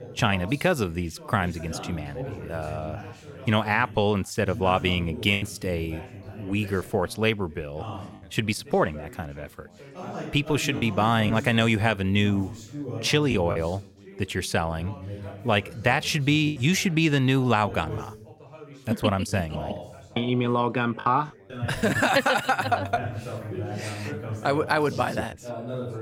China because of these crimes against humanity. Uh, you know, Apple instead of lobbying against a Uyghur forced labor bill should be supporting that kind of effort. People should be buying. Like I know you have a new chili oil that you're selling. Like that should be you should be the new Lao Ma. That's what I'm saying, Mike. I would I would buy that.